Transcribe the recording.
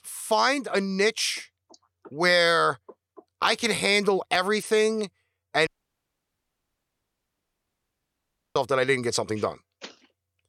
find a niche where i can handle everything and myself that i didn't get something done